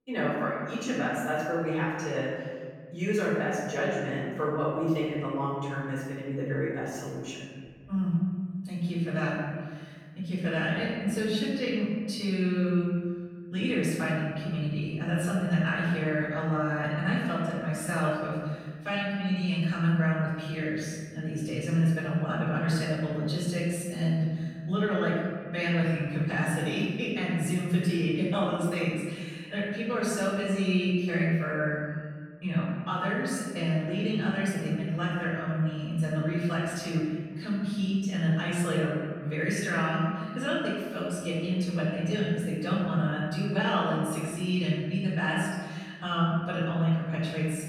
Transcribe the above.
you know, for each of us, that's where we have to. Use our best judgment for what we think in the long term is going to be the very best solution. Mm. Thank you for that. Thank you for that. And so, shifting to leaders finding community, that's something that I hear a lot. And I felt it myself of finding community and common ground with peers these days. I mean, there's been a lot of understandable logistics and literal like bandwidth and capacity and Zoom fatigue and all those things. And people are so busy caring for you know others and leading others that they neglect their own needs and the reflex to compete and then isolate are very strong because i don't think folks get into what they do doing because they don't want to do well and succeed and be the best um, but it only perpetuates